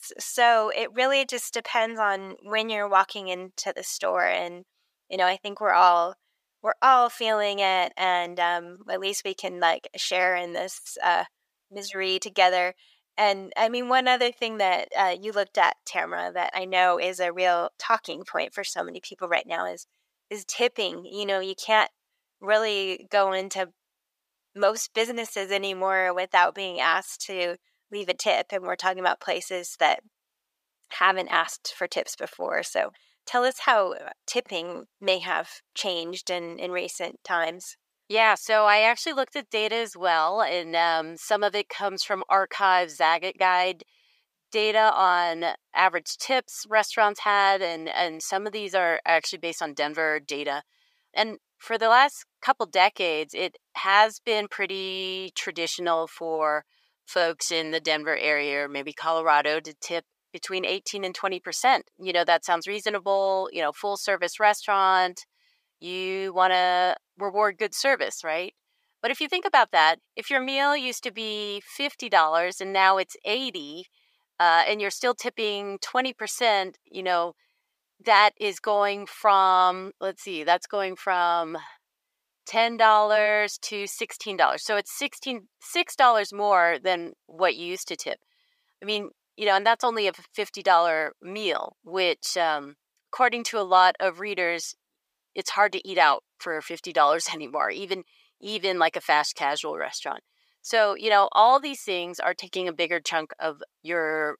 So it really just depends on when you're walking into the store and you know, I think we're all we're all feeling it and um at least we can like share in this uh misery together. And I mean one other thing that uh, you looked at Tamara that I know is a real talking point for so many people right now is is tipping you know you can't really go into most businesses anymore without being asked to leave a tip and we're talking about places that haven't asked for tips before so tell us how tipping may have changed in, in recent times yeah so i actually looked at data as well and um, some of it comes from archives zagat guide Data on average tips restaurants had. And, and some of these are actually based on Denver data. And for the last couple decades, it has been pretty traditional for folks in the Denver area, or maybe Colorado, to tip between 18 and 20%. You know, that sounds reasonable. You know, full service restaurant, you want to reward good service, right? But if you think about that, if your meal used to be $50 and now it's 80, uh, and you're still tipping twenty percent. You know that is going from let's see, that's going from ten dollars to sixteen dollars. So it's sixteen six dollars more than what you used to tip. I mean, you know, and that's only a fifty dollar meal. Which, um, according to a lot of readers, it's hard to eat out for fifty dollars anymore. Even even like a fast casual restaurant. So, you know, all these things are taking a bigger chunk of your